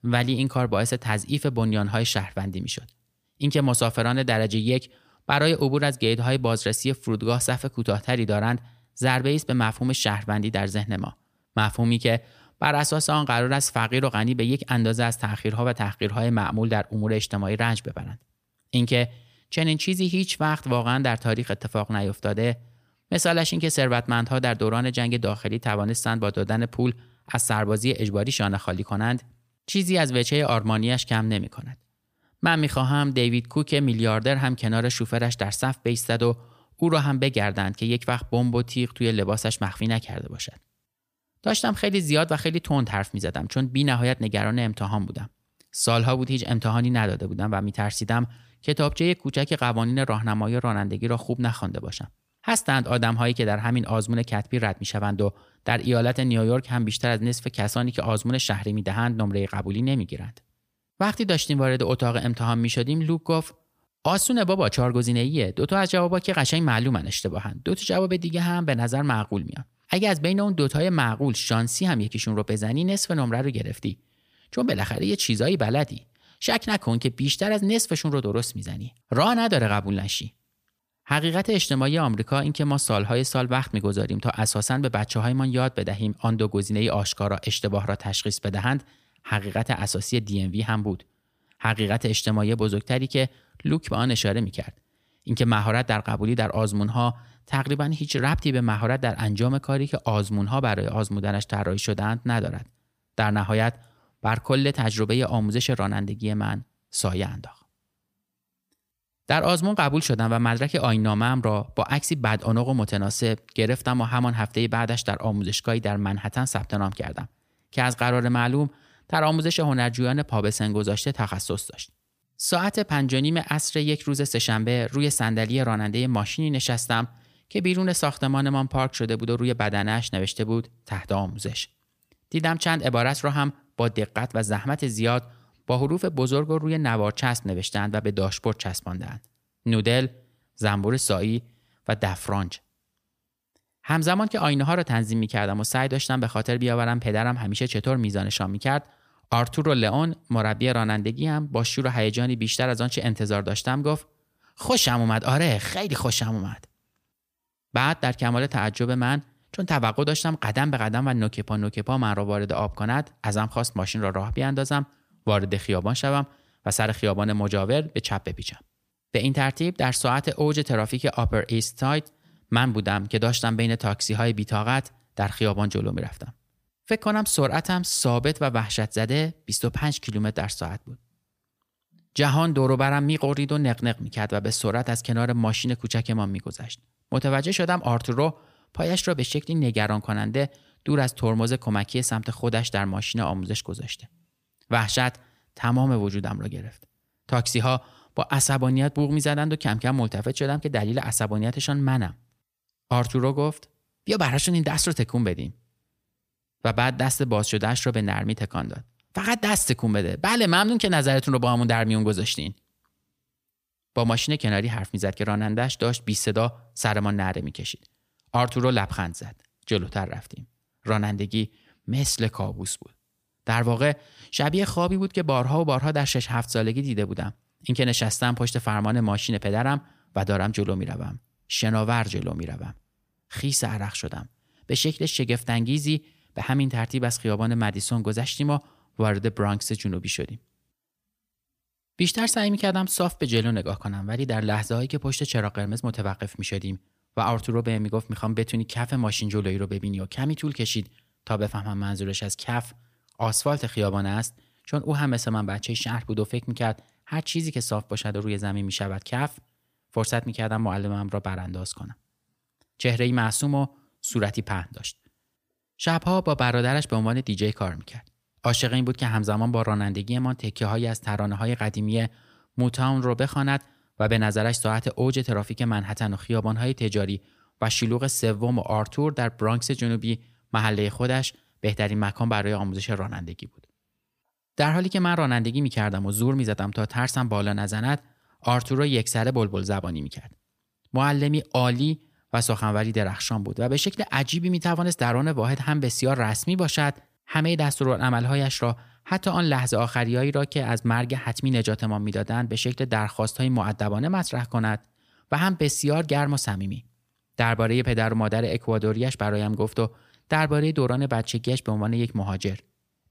ولی این کار باعث تضعیف بنیانهای شهروندی میشد اینکه مسافران درجه یک برای عبور از گیدهای بازرسی فرودگاه صف کوتاهتری دارند ضربه به مفهوم شهروندی در ذهن ما مفهومی که بر اساس آن قرار است فقیر و غنی به یک اندازه از تأخیرها و تأخیرهای معمول در امور اجتماعی رنج ببرند اینکه چنین چیزی هیچ وقت واقعا در تاریخ اتفاق نیفتاده مثالش اینکه ثروتمندها در دوران جنگ داخلی توانستند با دادن پول از سربازی اجباری شانه خالی کنند چیزی از وچه آرمانیش کم نمی کند. من میخواهم دیوید کوک میلیاردر هم کنار شوفرش در صف بیستد و او را هم بگردند که یک وقت بمب و تیغ توی لباسش مخفی نکرده باشد داشتم خیلی زیاد و خیلی تند حرف می زدم چون بی نهایت نگران امتحان بودم سالها بود هیچ امتحانی نداده بودم و میترسیدم کتابچه کوچک قوانین راهنمایی رانندگی را خوب نخوانده باشم هستند آدم هایی که در همین آزمون کتبی رد می شوند و در ایالت نیویورک هم بیشتر از نصف کسانی که آزمون شهری می دهند نمره قبولی نمی گیرند. وقتی داشتیم وارد اتاق امتحان می شدیم لوک گفت آسونه بابا چهار گزینه ایه دو تا از جوابا که قشنگ معلومن اشتباهند دو تا جواب دیگه هم به نظر معقول میان اگه از بین اون دوتای معقول شانسی هم یکیشون رو بزنی نصف نمره رو گرفتی چون بالاخره یه چیزایی بلدی شک نکن که بیشتر از نصفشون رو درست میزنی راه نداره قبول نشی حقیقت اجتماعی آمریکا این که ما سالهای سال وقت میگذاریم تا اساسا به بچه یاد بدهیم آن دو گزینه آشکارا اشتباه را تشخیص بدهند حقیقت اساسی دی ام وی هم بود حقیقت اجتماعی بزرگتری که لوک به آن اشاره می کرد. اینکه مهارت در قبولی در آزمون ها تقریبا هیچ ربطی به مهارت در انجام کاری که آزمون برای آزمودنش طراحی شدهاند ندارد. در نهایت بر کل تجربه آموزش رانندگی من سایه انداخت. در آزمون قبول شدم و مدرک آین را با عکسی بد آناق و متناسب گرفتم و همان هفته بعدش در آموزشگاهی در منحتن ثبت نام کردم که از قرار معلوم در آموزش هنرجویان پابسن گذاشته تخصص داشت. ساعت پنج نیم عصر یک روز سهشنبه روی صندلی راننده ماشینی نشستم که بیرون ساختمانمان پارک شده بود و روی بدنش نوشته بود تحت آموزش. دیدم چند عبارت را هم با دقت و زحمت زیاد با حروف بزرگ و روی نوار چسب نوشتند و به داشبورد چسباندند. نودل، زنبور سایی و دفرانج. همزمان که آینه ها را تنظیم می کردم و سعی داشتم به خاطر بیاورم پدرم همیشه چطور میزانشان می کرد آرتور و لئون مربی رانندگی هم با شور و هیجانی بیشتر از آنچه انتظار داشتم گفت خوشم اومد آره خیلی خوشم اومد بعد در کمال تعجب من چون توقع داشتم قدم به قدم و نوکپا نوکپا من را وارد آب کند ازم خواست ماشین را راه بیاندازم وارد خیابان شوم و سر خیابان مجاور به چپ بپیچم به این ترتیب در ساعت اوج ترافیک آپر ایست تاید من بودم که داشتم بین تاکسی های بیتاقت در خیابان جلو میرفتم فکر کنم سرعتم ثابت و وحشت زده 25 کیلومتر در ساعت بود. جهان دور و برم می قورید و نقنق می کرد و به سرعت از کنار ماشین کوچک ما میگذشت. متوجه شدم آرتورو پایش را به شکلی نگران کننده دور از ترمز کمکی سمت خودش در ماشین آموزش گذاشته. وحشت تمام وجودم را گرفت. تاکسی ها با عصبانیت بوغ می زدند و کم کم ملتفت شدم که دلیل عصبانیتشان منم. آرتورو گفت: بیا براشون این دست رو تکون بدیم. و بعد دست باز شدهش را به نرمی تکان داد فقط دست تکون بده بله ممنون که نظرتون رو با همون در میون گذاشتین با ماشین کناری حرف میزد که رانندهش داشت بی صدا سرمان نره میکشید آرتور لبخند زد جلوتر رفتیم رانندگی مثل کابوس بود در واقع شبیه خوابی بود که بارها و بارها در شش هفت سالگی دیده بودم اینکه نشستم پشت فرمان ماشین پدرم و دارم جلو میروم شناور جلو میروم خیس عرق شدم به شکل شگفتانگیزی به همین ترتیب از خیابان مدیسون گذشتیم و وارد برانکس جنوبی شدیم. بیشتر سعی میکردم صاف به جلو نگاه کنم ولی در لحظه هایی که پشت چراغ قرمز متوقف میشدیم و آرتور رو به می گفت میخوام بتونی کف ماشین جلویی رو ببینی و کمی طول کشید تا بفهمم منظورش از کف آسفالت خیابان است چون او هم مثل من بچه شهر بود و فکر میکرد هر چیزی که صاف باشد و روی زمین می کف فرصت می معلمم را برانداز کنم. چهره معصوم و صورتی پهن داشت. شبها با برادرش به عنوان دیجی کار میکرد عاشق این بود که همزمان با رانندگی ما تکه های از ترانه های قدیمی موتاون رو بخواند و به نظرش ساعت اوج ترافیک منحتن و خیابان های تجاری و شلوغ سوم و آرتور در برانکس جنوبی محله خودش بهترین مکان برای آموزش رانندگی بود در حالی که من رانندگی میکردم و زور میزدم تا ترسم بالا نزند آرتور را یکسره بلبل زبانی میکرد معلمی عالی و سخنوری درخشان بود و به شکل عجیبی می توانست دران واحد هم بسیار رسمی باشد همه دستور عملهایش را حتی آن لحظه آخریایی را که از مرگ حتمی نجات ما میدادند به شکل درخواست های معدبانه مطرح کند و هم بسیار گرم و صمیمی درباره پدر و مادر اکوادوریش برایم گفت و درباره دوران بچگیش به عنوان یک مهاجر